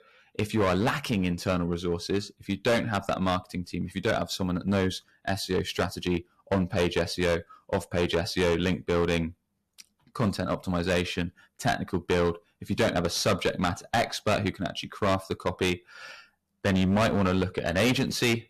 If you are lacking internal resources, if you don't have that marketing team, if you don't have someone that knows SEO strategy, on page SEO, off page SEO, link building, content optimization, technical build, if you don't have a subject matter expert who can actually craft the copy, then you might want to look at an agency